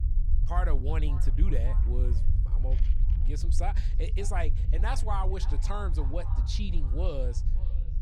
part of wanting to do that was I'm gonna get some side. It's like, and that's why I wish the terms of what the cheating was,